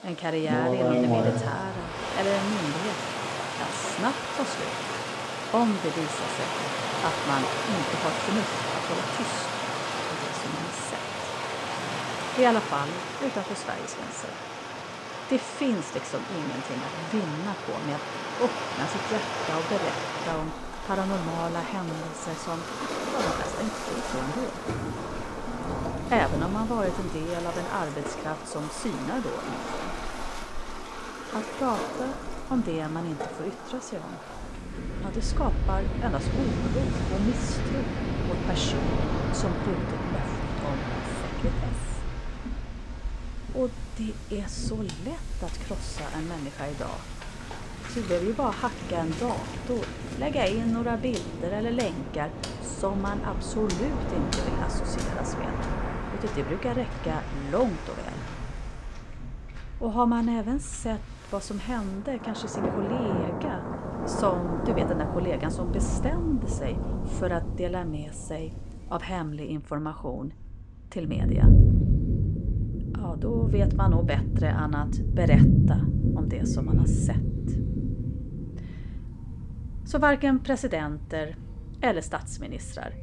En karriär inom det militära eller en myndighet kan snabbt ta slut om det visar sig att man inte har förnuft att hålla tyst om det som man har sett. I alla fall utanför Sveriges gränser. Det finns liksom ingenting att vinna på med att öppna sitt hjärta och berätta om paranormala händelser som ja, de flesta inte tror på ändå även om man varit en del av en arbetskraft som synar då ufon. Att prata om det man inte får yttra sig om ja, det skapar endast oro och misstro mot personen som brutit löftet om sekretess. Och det är så lätt att krossa en människa idag. Så du behöver ju bara hacka en dator, lägga in några bilder eller länkar som man absolut inte vill associeras med. Det brukar räcka långt och väl. Och har man även sett vad som hände, kanske sin kollega, som du vet den där kollegan som bestämde sig för att dela med sig av hemlig information till media, ja då vet man nog bättre än att berätta om det som man har sett. Så varken presidenter eller statsministrar